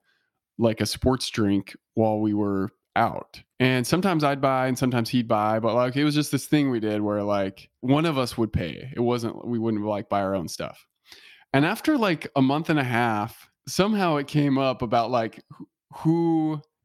like a sports drink while we were out and sometimes i'd buy and sometimes he'd buy but like it was just this thing we did where like one of us would pay it wasn't we wouldn't like buy our own stuff and after like a month and a half somehow it came up about like who